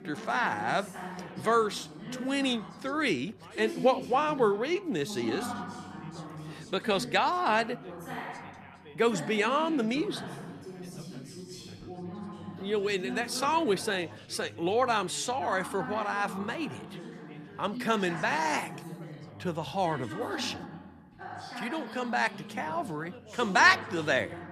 five, verse twenty three. And what? Why we're reading this is because God goes beyond the music. You know, in that song we're saying, say, "Lord, I'm sorry for what I've made it. I'm coming back." To the heart of worship. If you don't come back to Calvary, come back to there.